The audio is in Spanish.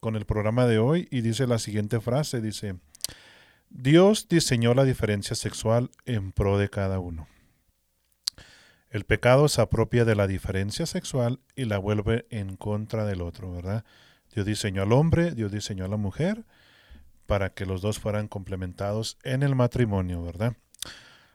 con el programa de hoy y dice la siguiente frase, dice, Dios diseñó la diferencia sexual en pro de cada uno. El pecado se apropia de la diferencia sexual y la vuelve en contra del otro, ¿verdad? Dios diseñó al hombre, Dios diseñó a la mujer para que los dos fueran complementados en el matrimonio, ¿verdad?